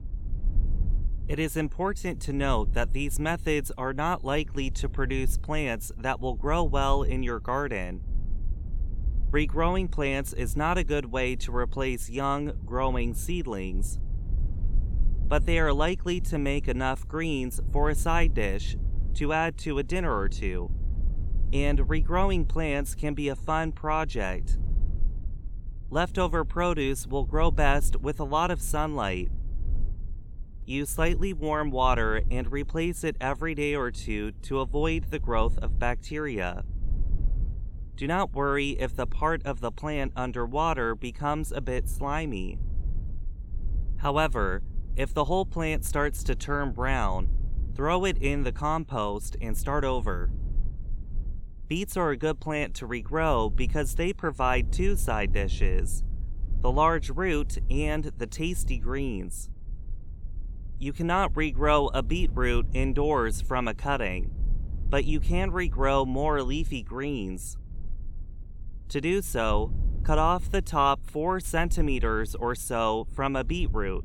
It is important to note that these methods are not likely to produce plants that will grow well in your garden. Regrowing plants is not a good way to replace young, growing seedlings. But they are likely to make enough greens for a side dish to add to a dinner or two. And regrowing plants can be a fun project. Leftover produce will grow best with a lot of sunlight. Use slightly warm water and replace it every day or two to avoid the growth of bacteria. Do not worry if the part of the plant underwater becomes a bit slimy. However, if the whole plant starts to turn brown, throw it in the compost and start over. Beets are a good plant to regrow because they provide two side dishes the large root and the tasty greens. You cannot regrow a beetroot indoors from a cutting, but you can regrow more leafy greens. To do so cut off the top 4 centimeters or so from a beetroot